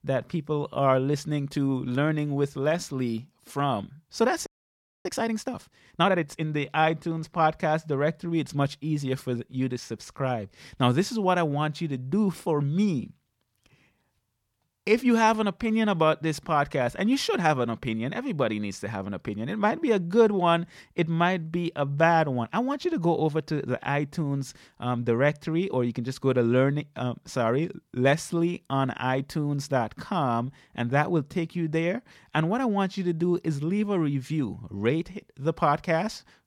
that people are listening to learning with Leslie from. So that's exciting stuff. Now that it's in the iTunes podcast directory, it's much easier for you to subscribe. Now, this is what I want you to do for me if you have an opinion about this podcast and you should have an opinion everybody needs to have an opinion it might be a good one it might be a bad one i want you to go over to the itunes um, directory or you can just go to learning uh, sorry leslie on itunes.com and that will take you there and what i want you to do is leave a review rate the podcast